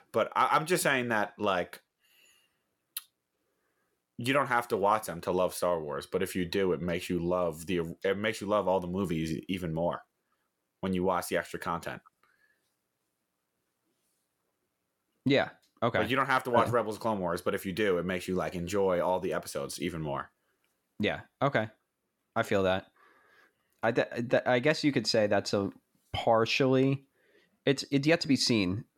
but I, i'm just saying that like you don't have to watch them to love star wars but if you do it makes you love the it makes you love all the movies even more when you watch the extra content yeah okay like, you don't have to watch uh-huh. rebels and clone wars but if you do it makes you like enjoy all the episodes even more yeah okay I feel that. I th- th- I guess you could say that's a partially. It's, it's yet to be seen.